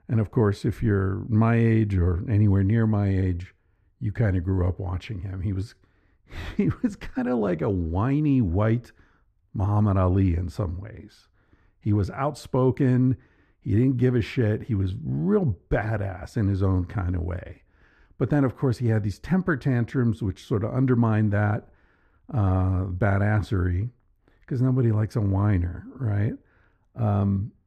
And of course, if you're my age or anywhere near my age, you kind of grew up watching him. He was, he was kind of like a whiny white Muhammad Ali in some ways. He was outspoken, he didn't give a shit, he was real badass in his own kind of way. But then, of course, he had these temper tantrums, which sort of undermined that uh, badassery because nobody likes a whiner, right? Um,